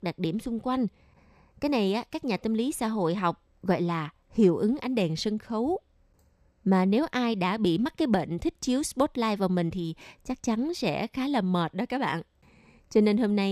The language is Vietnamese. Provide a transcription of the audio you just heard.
đặc điểm xung quanh Cái này các nhà tâm lý xã hội học gọi là hiệu ứng ánh đèn sân khấu mà nếu ai đã bị mắc cái bệnh thích chiếu spotlight vào mình thì chắc chắn sẽ khá là mệt đó các bạn. Cho nên hôm